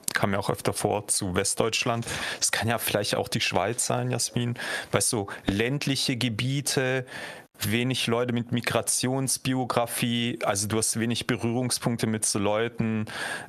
kam mir ja auch öfter vor, zu Westdeutschland. Es kann ja vielleicht auch die Schweiz sein, Jasmin. Weißt so du, ländliche Gebiete, wenig Leute mit Migrationsbiografie, also du hast wenig Berührungspunkte mit so Leuten.